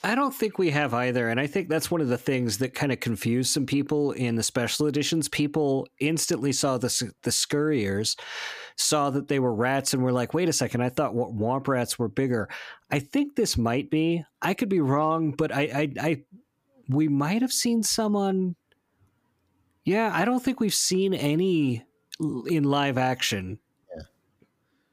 i don't think we have either and i think that's one of the things that kind of confused some people in the special editions people instantly saw the the scurriers saw that they were rats and were like wait a second i thought what womp rats were bigger i think this might be i could be wrong but I, I, I we might have seen someone yeah i don't think we've seen any in live action